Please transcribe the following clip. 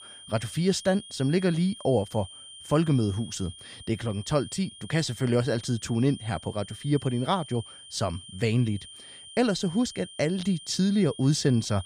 Radio 4 Stand, som ligger lige over for Folkemødehuset. Det er kl. 12.10. Du kan selvfølgelig også altid tune ind her på Radio 4 på din radio, som vanligt. Ellers så husk, at alle de tidligere udsendelser,